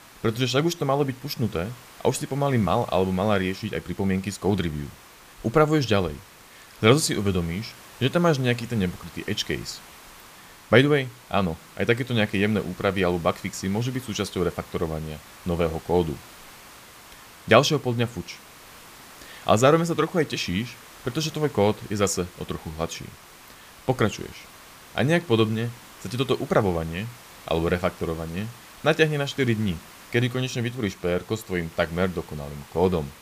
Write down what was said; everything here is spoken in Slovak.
pretože však už to malo byť pušnuté a už si pomaly mal alebo mala riešiť aj pripomienky z code review. Upravuješ ďalej, Zrazu si uvedomíš, že tam máš nejaký ten nepokrytý edge case. By the way, áno, aj takéto nejaké jemné úpravy alebo bugfixy môže byť súčasťou refaktorovania nového kódu. Ďalšieho pol dňa fuč. Ale zároveň sa trochu aj tešíš, pretože tvoj kód je zase o trochu hladší. Pokračuješ. A nejak podobne sa ti toto upravovanie alebo refaktorovanie natiahne na 4 dní, kedy konečne vytvoríš pr s tvojim takmer dokonalým kódom.